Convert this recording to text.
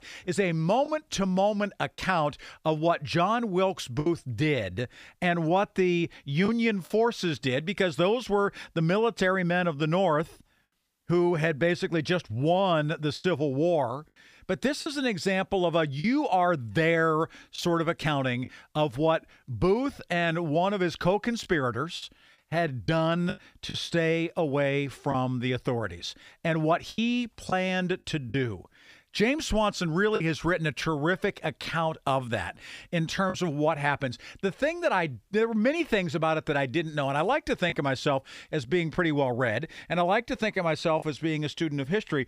is a moment to moment account of what John Wilkes Booth did and what the Union forces did, because those were the military men of the North who had basically just won the Civil War. But this is an example of a you are there sort of accounting of what Booth and one of his co conspirators. Had done to stay away from the authorities and what he planned to do. James Swanson really has written a terrific account of that in terms of what happens. The thing that I, there were many things about it that I didn't know, and I like to think of myself as being pretty well read, and I like to think of myself as being a student of history,